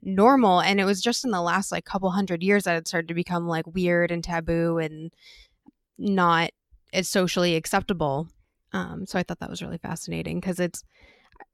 normal. And it was just in the last like couple hundred years that it started to become like weird and taboo and not as socially acceptable. Um, so, I thought that was really fascinating because it's,